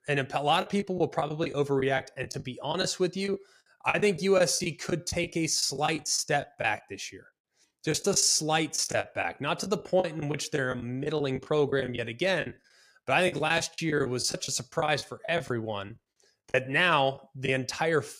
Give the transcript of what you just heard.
and a lot of people will probably overreact, and to be honest with you, I think USC could take a slight step back this year. Just a slight step back, not to the point in which they're a middling program yet again. But I think last year was such a surprise for everyone that now the entire